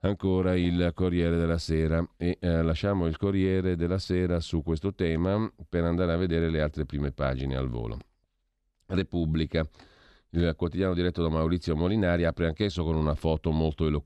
ancora il Corriere della Sera. E eh, lasciamo il Corriere della Sera su questo tema per andare a vedere le altre prime pagine al volo, Repubblica. Il quotidiano diretto da Maurizio Molinari apre anch'esso con una foto molto